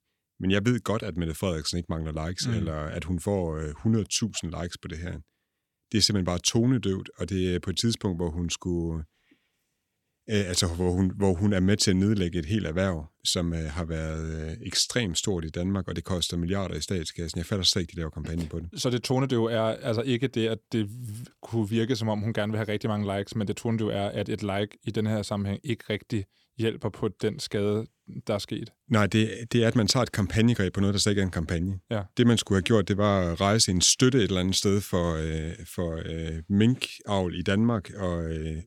Men jeg ved godt, at Mette Frederiksen ikke mangler likes, mm. eller at hun får øh, 100.000 likes på det her. Det er simpelthen bare tonedøvt, og det er på et tidspunkt, hvor hun skulle... Æ, altså, hvor hun, hvor hun er med til at nedlægge et helt erhverv, som øh, har været øh, ekstremt stort i Danmark, og det koster milliarder i statskassen. Jeg falder slet ikke, de laver kampagne på det. Så det tone jo er altså ikke det, at det kunne virke, som om hun gerne vil have rigtig mange likes, men det tone jo er, at et like i den her sammenhæng ikke rigtig hjælper på den skade, der er sket. Nej, det, det er, at man tager et kampanjekred på noget, der ikke er en kampagne. Ja. Det, man skulle have gjort, det var at rejse en støtte et eller andet sted for, øh, for øh, minkavl i Danmark og